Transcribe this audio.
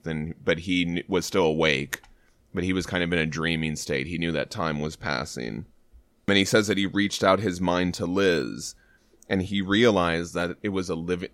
and but he was still awake, but he was kind of in a dreaming state. He knew that time was passing, and he says that he reached out his mind to Liz, and he realized that it was a livi-